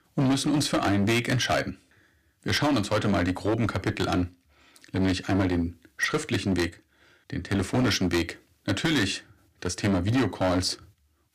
und müssen uns für einen Weg entscheiden. Wir schauen uns heute mal die groben Kapitel an, nämlich einmal den schriftlichen Weg, den telefonischen Weg, natürlich das Thema Videocalls